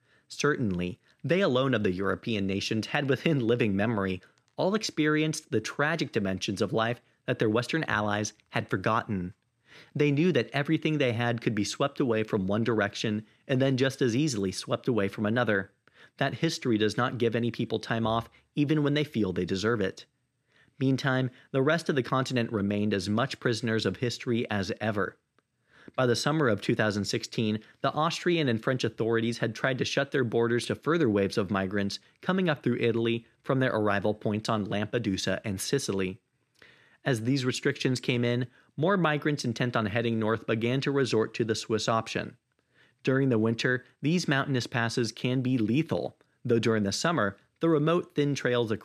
Certainly, they alone of the European nations had, within living memory, all experienced the tragic dimensions of life that their Western allies had forgotten. They knew that everything they had could be swept away from one direction and then just as easily swept away from another, that history does not give any people time off even when they feel they deserve it. Meantime, the rest of the continent remained as much prisoners of history as ever. By the summer of 2016, the Austrian and French authorities had tried to shut their borders to further waves of migrants coming up through Italy from their arrival points on Lampedusa and Sicily. As these restrictions came in, more migrants intent on heading north began to resort to the Swiss option. During the winter, these mountainous passes can be lethal, though during the summer, the remote thin trails